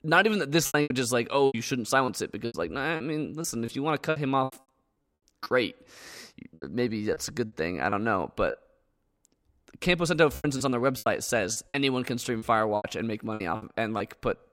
not even that this language is like, oh, you shouldn't silence it because, like, nah, I mean, listen, if you want to cut him off, great. Maybe that's a good thing. I don't know, but campo Santo, for instance on their website says anyone can stream firewatch and make money off of and like put